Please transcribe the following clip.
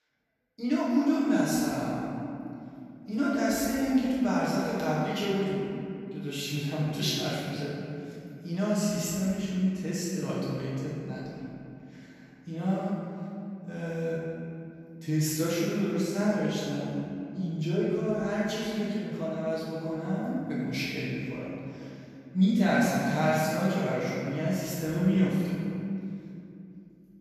اینا کدوم نستن اینا دسته یه یعنی که تو برزخ قبلی که بودیم که داشتیم نمرودش حرف شرف میزدیم اینا سیستمشون تست آتومیتد نداره اینا اه... تستاشون درست ننوشتن اینجای کار هر چیزی رو که میخوان عوض بکنن به مشکل میخورن میترسن ترسناک براشون میگن سیستمه میفته